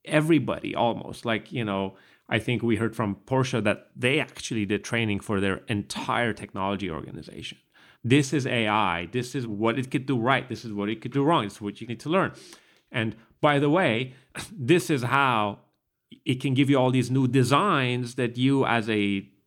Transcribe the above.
everybody almost like you know I think we heard from Porsche that they actually did training for their entire technology organization. This is AI. This is what it could do right. This is what it could do wrong. It's what you need to learn. And by the way, this is how it can give you all these new designs that you as a